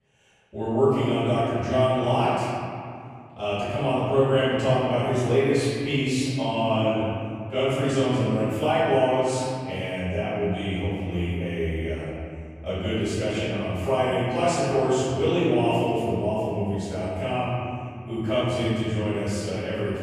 we're working on Dr. John Lott uh, to come on the program to talk about his latest piece on gun-free zones and red flag laws and that will be hopefully a uh, a good discussion on Friday plus of course Willie Waffle from wafflemovies.com who comes in to join us uh, every